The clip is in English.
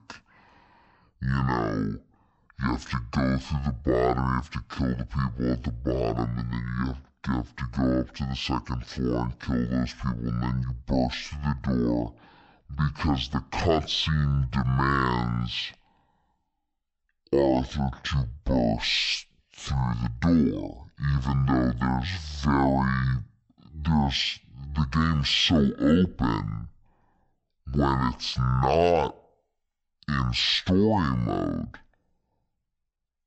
you know you have to go through the bottom you have to kill the people at the bottom and then you have to go up to the second floor and kill those people and then you burst through the door because the cutscene demands arthur to burst through the door even though there's very there's the game's so open when it's not in story mode